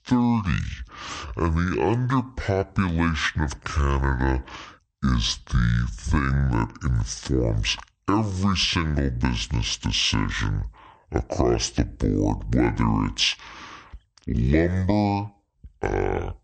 30. And the underpopulation of Canada is the thing that informs every single business decision across the board, whether it's lumber, uh,